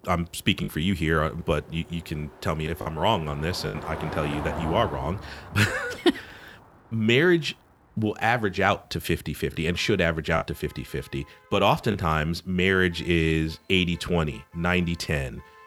I'm speaking for you here but you, you can tell me if I'm wrong on this and I can tell you that you are wrong but marriage will average out to 50 50 and should average out to 50 50 but oftentimes marriage is 80 20 90 10